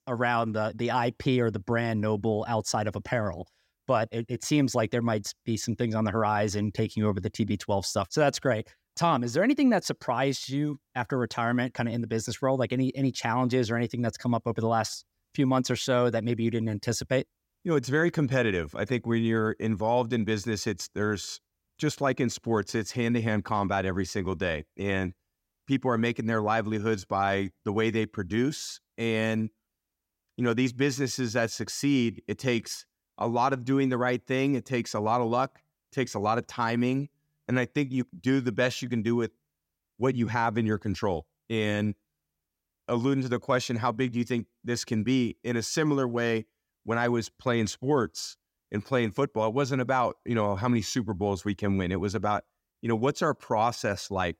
around the the IP or the brand Noble outside of apparel. But it, it seems like there might be some things on the horizon taking over the TB12 stuff. So that's great, Tom. Is there anything that surprised you after retirement, kind of in the business world, like any any challenges or anything that's come up over the last? Few months or so that maybe you didn't anticipate you know it's very competitive i think when you're involved in business it's there's just like in sports it's hand-to-hand combat every single day and people are making their livelihoods by the way they produce and you know these businesses that succeed it takes a lot of doing the right thing it takes a lot of luck it takes a lot of timing and i think you do the best you can do with what you have in your control and alluding to the question how big do you think this can be in a similar way when i was playing sports and playing football it wasn't about you know how many super bowls we can win it was about you know what's our process like